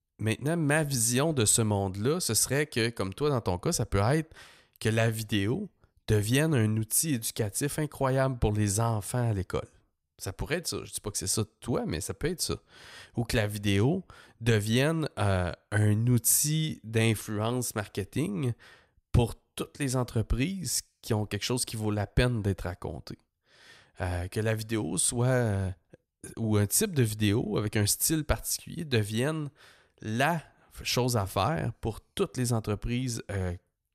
maintenant, ma vision de ce monde-là, ce serait que, comme toi, dans ton cas, ça peut être que la vidéo devienne un outil éducatif incroyable pour les enfants à l'école. Ça pourrait être ça. Je ne dis pas que c'est ça de toi, mais ça peut être ça. Ou que la vidéo devienne euh, un outil d'influence marketing pour toutes les entreprises qui ont quelque chose qui vaut la peine d'être raconté. Euh, que la vidéo soit. Euh, ou un type de vidéo avec un style particulier devienne la chose à faire pour toutes les entreprises euh,